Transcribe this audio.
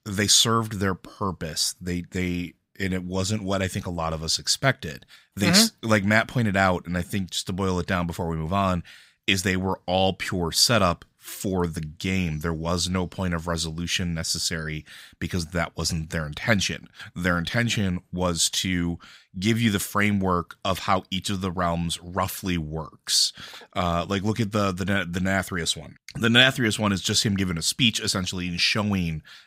they served their purpose. They they and it wasn't what i think a lot of us expected they mm-hmm. like matt pointed out and i think just to boil it down before we move on is they were all pure setup for the game there was no point of resolution necessary because that wasn't their intention their intention was to Give you the framework of how each of the realms roughly works. Uh, like, look at the, the the Nathrius one. The nathrius one is just him giving a speech, essentially, and showing